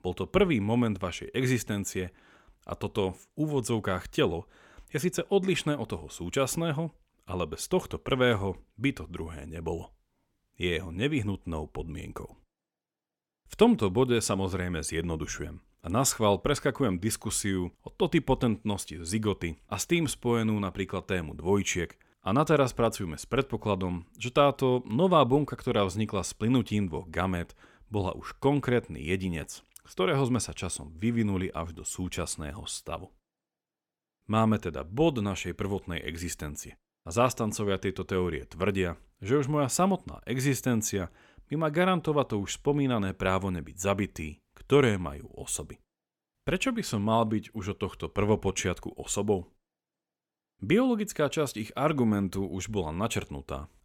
Bol to prvý moment vašej existencie a toto v úvodzovkách telo je síce odlišné od toho súčasného, ale bez tohto prvého by to druhé nebolo. Je jeho nevyhnutnou podmienkou. V tomto bode samozrejme zjednodušujem na schvál preskakujem diskusiu o toti potentnosti zigoty a s tým spojenú napríklad tému dvojčiek a na teraz pracujeme s predpokladom, že táto nová bunka, ktorá vznikla s plynutím dvoch gamet, bola už konkrétny jedinec, z ktorého sme sa časom vyvinuli až do súčasného stavu. Máme teda bod našej prvotnej existencie. A zástancovia tejto teórie tvrdia, že už moja samotná existencia by ma garantovať to už spomínané právo nebyť zabitý ktoré majú osoby. Prečo by som mal byť už od tohto prvopočiatku osobou? Biologická časť ich argumentu už bola načrtnutá